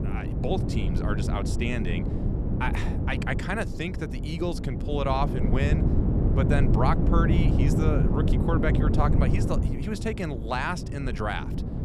uh, both teams are just outstanding i, I, I kind of think that the eagles can pull it off and win but then brock purdy he's the rookie quarterback you were talking about he's the he, he was taken last in the draft